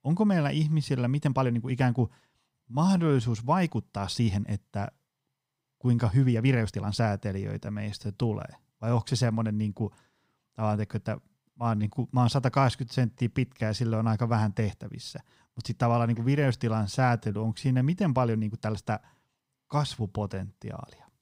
onko meillä ihmisillä, miten paljon niin kuin ikään kuin mahdollisuus vaikuttaa siihen, että kuinka hyviä vireystilan säätelijöitä meistä tulee? Vai onko se semmoinen, niin että mä oon, niin oon 180 senttiä pitkä ja sille on aika vähän tehtävissä, mutta sitten tavallaan niin kuin, vireystilan säätely, onko siinä miten paljon niin kuin, tällaista kasvupotentiaalia